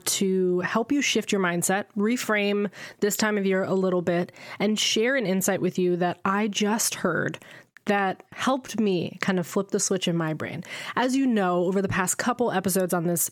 to help you shift your mindset, reframe this time of year a little bit, and share an insight with you that I just heard that helped me kind of flip the switch in my brain. As you know, over the past couple episodes on this